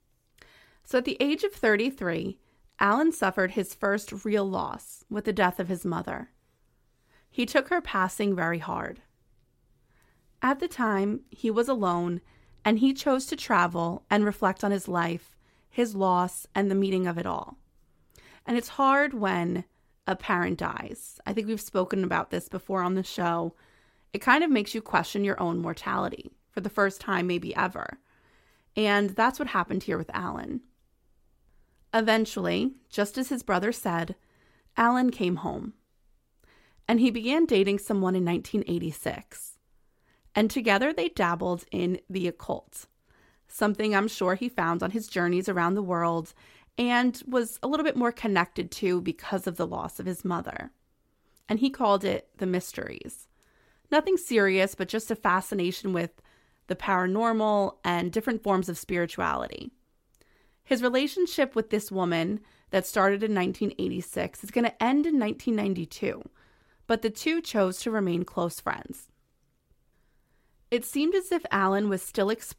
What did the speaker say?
So at the age of 33, Alan suffered his first real loss with the death of his mother. He took her passing very hard. At the time, he was alone and he chose to travel and reflect on his life, his loss, and the meaning of it all. And it's hard when a parent dies. I think we've spoken about this before on the show. It kind of makes you question your own mortality for the first time, maybe ever. And that's what happened here with Alan. Eventually, just as his brother said, Alan came home. And he began dating someone in 1986. And together they dabbled in the occult, something I'm sure he found on his journeys around the world and was a little bit more connected to because of the loss of his mother. And he called it the mysteries. Nothing serious, but just a fascination with the paranormal and different forms of spirituality. His relationship with this woman that started in 1986 is gonna end in 1992. But the two chose to remain close friends. It seemed as if Alan was still